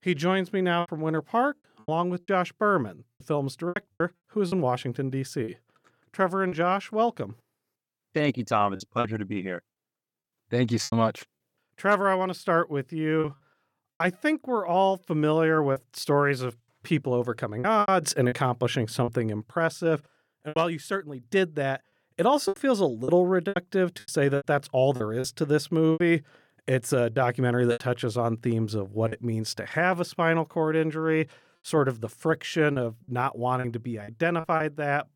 He joins me now from Winter Park along with Josh Berman, the film's director, who is in Washington, D.C. Trevor and Josh, welcome. Thank you, Tom. It's a pleasure to be here. Thank you so much. Trevor, I want to start with you. I think we're all familiar with stories of people overcoming odds and accomplishing something impressive. And while you certainly did that, it also feels a little reductive to say that that's all there is to this movie. It's a documentary that touches on themes of what it means to have a spinal cord injury, sort of the friction of not wanting to be identified that,